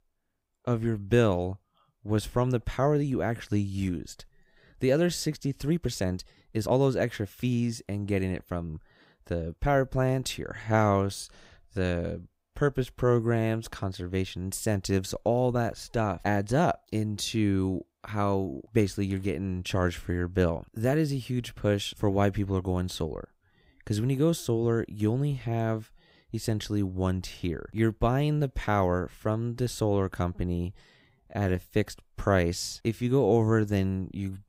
of your bill was from the power that you actually used. The other 63% is all those extra fees and getting it from the power plant to your house, the purpose programs, conservation incentives, all that stuff adds up into how basically you're getting charged for your bill. That is a huge push for why people are going solar. Cuz when you go solar, you only have essentially one tier. You're buying the power from the solar company at a fixed price, if you go over, then you